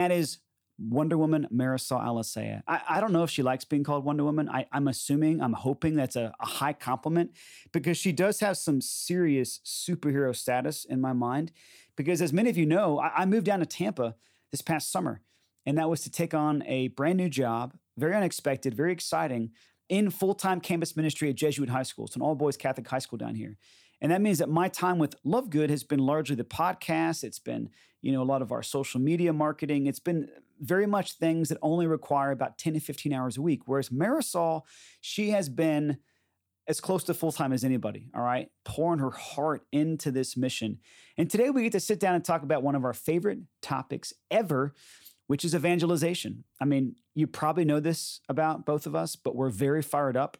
is Wonder Woman Marisol Alicea. I, I don't know if she likes being called Wonder Woman. I, I'm assuming, I'm hoping that's a, a high compliment because she does have some serious superhero status in my mind. Because as many of you know, I, I moved down to Tampa this past summer, and that was to take on a brand new job, very unexpected, very exciting in full-time campus ministry at jesuit high school it's an all-boys catholic high school down here and that means that my time with love good has been largely the podcast it's been you know a lot of our social media marketing it's been very much things that only require about 10 to 15 hours a week whereas marisol she has been as close to full-time as anybody all right pouring her heart into this mission and today we get to sit down and talk about one of our favorite topics ever which is evangelization. I mean, you probably know this about both of us, but we're very fired up